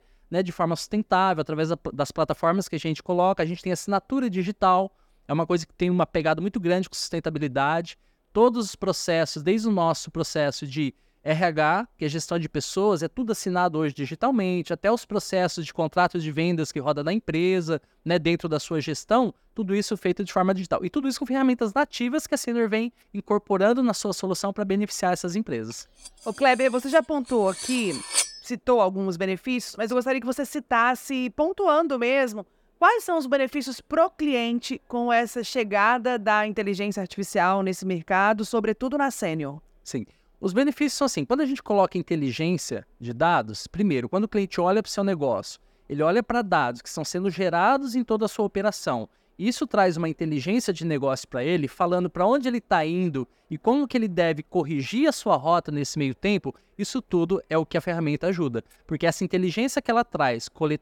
né de forma sustentável através das plataformas que a gente coloca a gente tem assinatura digital é uma coisa que tem uma pegada muito grande com sustentabilidade todos os processos desde o nosso processo de RH, que a é gestão de pessoas, é tudo assinado hoje digitalmente, até os processos de contratos de vendas que roda na empresa, né, dentro da sua gestão, tudo isso feito de forma digital. E tudo isso com ferramentas nativas que a Senior vem incorporando na sua solução para beneficiar essas empresas. O Kleber, você já apontou aqui, citou alguns benefícios, mas eu gostaria que você citasse, pontuando mesmo, quais são os benefícios para o cliente com essa chegada da inteligência artificial nesse mercado, sobretudo na Senior. Sim. Os benefícios são assim: quando a gente coloca inteligência de dados, primeiro, quando o cliente olha para o seu negócio, ele olha para dados que estão sendo gerados em toda a sua operação. E isso traz uma inteligência de negócio para ele, falando para onde ele está indo e como que ele deve corrigir a sua rota nesse meio tempo. Isso tudo é o que a ferramenta ajuda, porque essa inteligência que ela traz,